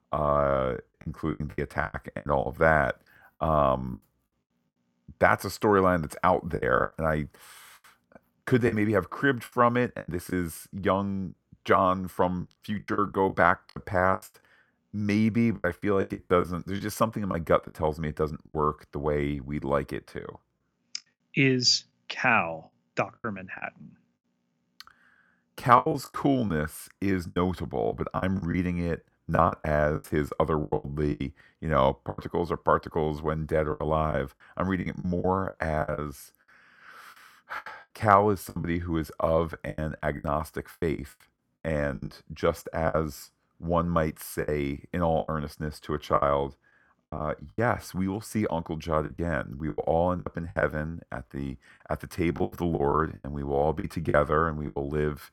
uh, including the attack and all of that um, that's a storyline that's out there and i could they maybe have cribbed from it and this is young john from future go back to past maybe but i feel like it doesn't there's just something in my gut that tells me it doesn't work the way we'd like it to is cal dr manhattan cal's coolness is notable but i'm reading it not as his otherworldly you know particles or particles when dead or alive i'm reading it more as cal is somebody who is of an agnostic faith and just as one might say, in all earnestness, to a child, uh, "Yes, we will see Uncle Judd again. We will all end up in heaven at the at the table of the Lord, and we will all be together. And we will live,